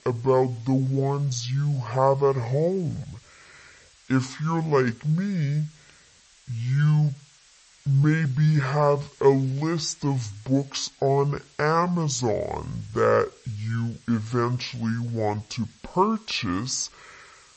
about the ones you have at home. If you're like me, you maybe have a list of books on Amazon that you eventually want to purchase.